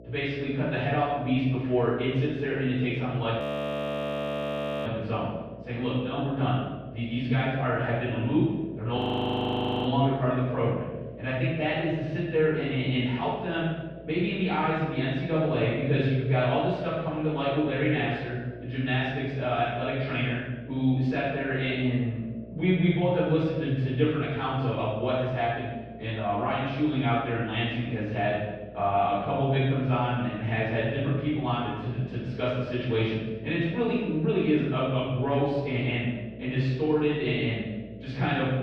to basically cut the head off the beast before it sits there and it takes on a life of its own, saying, "Look no, we're done the, these guys are have been removed they're no longer part of the program and I think that is to sit there and, and help them maybe in the eyes of the NCAA because you've got all this stuff coming to light with Larry Nasser, the gymnastics uh, athletic trainer who sat there in, in we, we both have listened to, to different accounts of, of what has happened and uh, ryan shuling out there in lansing has had uh, a couple of victims on and, and has had different people on to, to, to discuss the situation and it's really it really is a, a gross and and, and distorted and, and just kind of